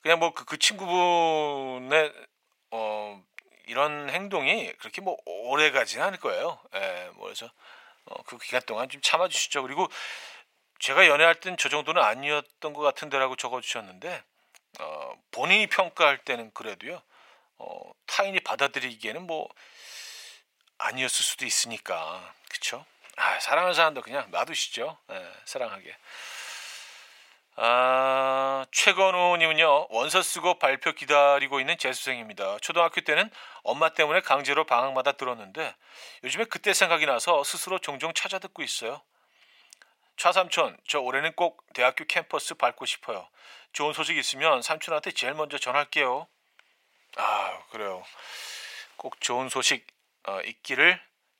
그냥 뭐 그, 친구분의, 어, 이런 행동이 그렇게 뭐 오래 가진 않을 거예요. 예, 뭐, 그래서, 어, 그 기간 동안 좀 참아주시죠. 그리고 제가 연애할 땐저 정도는 아니었던 것 같은데라고 적어주셨는데, 어, 본인이 평가할 때는 그래도요. 어, 타인이 받아들이기에는 뭐, 아니었을 수도 있으니까. 그쵸? 아, 사랑하는 사람도 그냥 놔두시죠. 예. 네, 사랑하게. 아, 최건우님은요, 원서 쓰고 발표 기다리고 있는 재수생입니다. 초등학교 때는 엄마 때문에 강제로 방학마다 들었는데, 요즘에 그때 생각이 나서 스스로 종종 찾아듣고 있어요. 차삼촌, 저 올해는 꼭 대학교 캠퍼스 밟고 싶어요. 좋은 소식 있으면 삼촌한테 제일 먼저 전할게요. 아, 그래요. 꼭 좋은 소식 어, 있기를